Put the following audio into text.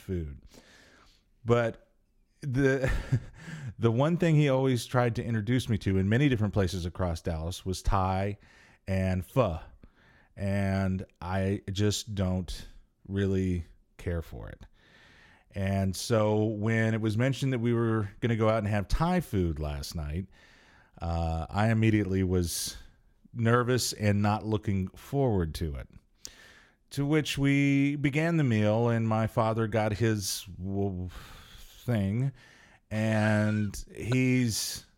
food. But the, the one thing he always tried to introduce me to in many different places across Dallas was Thai and pho. And I just don't really care for it and so when it was mentioned that we were going to go out and have thai food last night uh, i immediately was nervous and not looking forward to it to which we began the meal and my father got his thing and